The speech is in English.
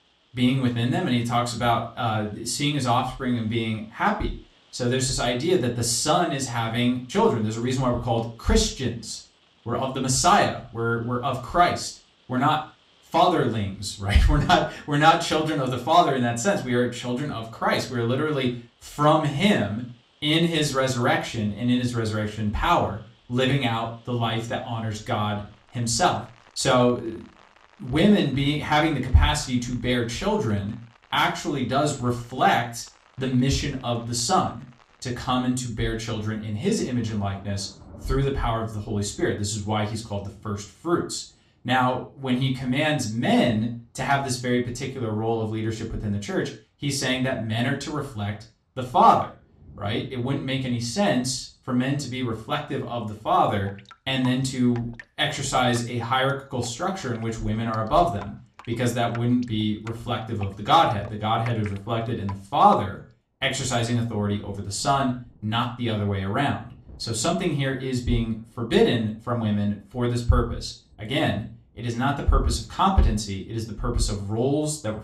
being within them and he talks about uh, seeing his offspring and being happy. So there's this idea that the son is having children. There's a reason why we're called Christians. We're of the Messiah. We're, we're of Christ. We're not fatherlings, right? We're not we're not children of the Father in that sense. We are children of Christ. We are literally from him in his resurrection and in his resurrection power, living out the life that honors God Himself. So women being having the capacity to bear children actually does reflect. The mission of the Son to come and to bear children in His image and likeness through the power of the Holy Spirit. This is why He's called the first fruits. Now, when He commands men to have this very particular role of leadership within the church, He's saying that men are to reflect the Father, right? It wouldn't make any sense for men to be reflective of the Father and then to exercise a hierarchical structure in which women are above them because that wouldn't be reflective of the godhead the godhead is reflected in the father exercising authority over the son not the other way around so something here is being forbidden from women for this purpose again it is not the purpose of competency it is the purpose of roles that